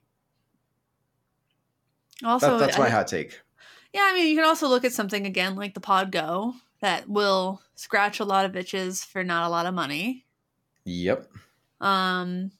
also, that, that's I, my hot take. Yeah, I mean, you can also look at something again, like the Pod Go, that will scratch a lot of bitches for not a lot of money. Yep. Um.